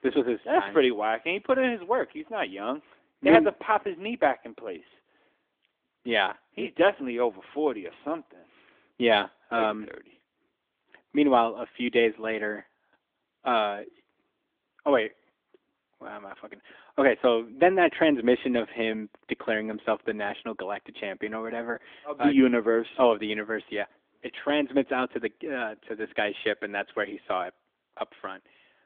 this was his. That's time. pretty whack. And he put in his work. He's not young. They Me- had to pop his knee back in place. Yeah, he's definitely over forty or something. Yeah, um. Maybe 30. Meanwhile, a few days later, uh, oh wait. Wow, I fucking okay. So then, that transmission of him declaring himself the national galactic champion or whatever of the uh, universe. Oh, of the universe. Yeah, it transmits out to the uh, to this guy's ship, and that's where he saw it up front.